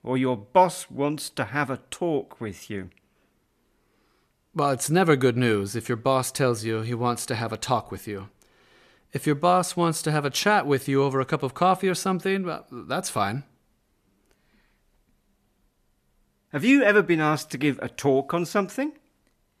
or your boss wants to have a talk with you? Well it's never good news if your boss tells you he wants to have a talk with you. If your boss wants to have a chat with you over a cup of coffee or something well, that's fine. Have you ever been asked to give a talk on something?